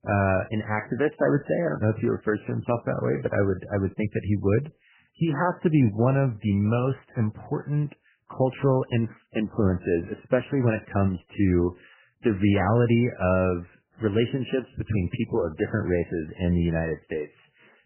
uh, an activist. I would say. I don't know if he refers to himself that way, but I would I would think that he would. He has to be one of the most important cultural inf- influences especially when it comes to the reality of relationships between people of different races in the United States.